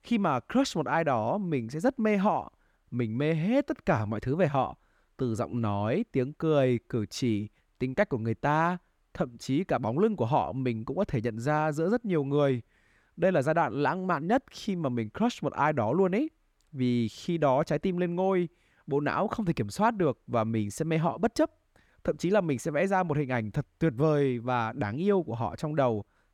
Khi mà crush một ai đó, mình sẽ rất mê họ. Mình mê hết tất cả mọi thứ về họ. Từ giọng nói, tiếng cười, cử chỉ, tính cách của người ta, thậm chí cả bóng lưng của họ mình cũng có thể nhận ra giữa rất nhiều người. Đây là giai đoạn lãng mạn nhất khi mà mình crush một ai đó luôn ý. Vì khi đó trái tim lên ngôi, bộ não không thể kiểm soát được và mình sẽ mê họ bất chấp. Thậm chí là mình sẽ vẽ ra một hình ảnh thật tuyệt vời và đáng yêu của họ trong đầu.